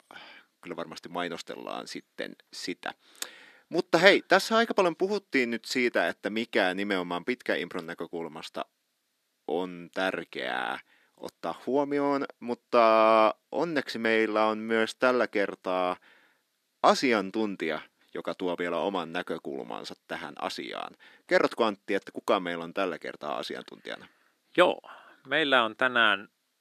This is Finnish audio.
kyllä varmasti mainostellaan sitten sitä. Mutta hei, tässä aika paljon puhuttiin nyt siitä, että mikä nimenomaan pitkä Impron näkökulmasta on tärkeää ottaa huomioon, mutta onneksi meillä on myös tällä kertaa asiantuntija, joka tuo vielä oman näkökulmansa tähän asiaan. Kerrotko Antti, että kuka meillä on tällä kertaa asiantuntijana? Joo, meillä on tänään